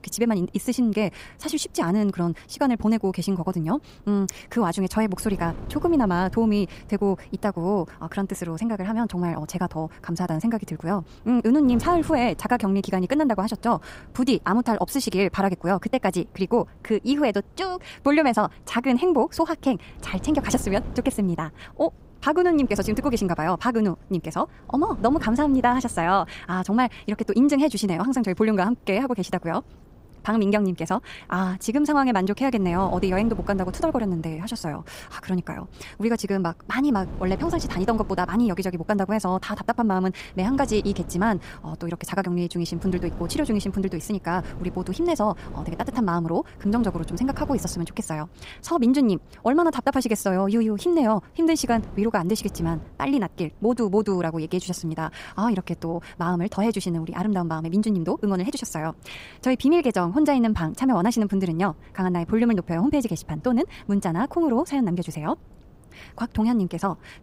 집에만 있, 있으신 게, 사실 쉽지 않은 그런 시간을 보내고 계신 거거든요. 음, 그 와중에 저의 목소리가 조금이나마 도움이 되고 있다고, 어, 그런 뜻으로 생각을 하면, 정말, 어, 제가 더 감사하다는 생각이 들고요. 음, 은우님, 사흘 후에 자가 격리 기간이 끝난다 라고 하셨죠. 부디 아무 탈 없으시길 바라겠고요. 그때까지 그리고 그 이후에도 쭉 볼륨에서 작은 행복 소확행 잘 챙겨 가셨으면 좋겠습니다. 오 박은우 님께서 지금 듣고 계신가 봐요. 박은우 님께서 어머 너무 감사합니다 하셨어요. 아 정말 이렇게 또 인증해 주시네요. 항상 저희 볼륨과 함께 하고 계시다고요. 방민경님께서, 아, 지금 상황에 만족해야겠네요. 어디 여행도 못 간다고 투덜거렸는데 하셨어요. 아, 그러니까요. 우리가 지금 막, 많이 막, 원래 평상시 다니던 것보다 많이 여기저기 못 간다고 해서 다 답답한 마음은 매한 가지이겠지만, 어, 또 이렇게 자가 격리 중이신 분들도 있고, 치료 중이신 분들도 있으니까, 우리 모두 힘내서, 어, 되게 따뜻한 마음으로, 긍정적으로 좀 생각하고 있었으면 좋겠어요. 서민주님, 얼마나 답답하시겠어요? 유유, 힘내요. 힘든 시간 위로가 안 되시겠지만, 빨리 낫길. 모두, 모두 라고 얘기해 주셨습니다. 아, 이렇게 또 마음을 더해 주시는 우리 아름다운 마음의 민주님도 응원을 해 주셨어요. 저희 비밀 계정, 혼자 있는 방, 참여 원하시는 분들은요, 강한나의 볼륨을 높여 요 홈페이지 게시판 또는 문자나 콩으로 사연 남겨 주세요. 곽동현님께서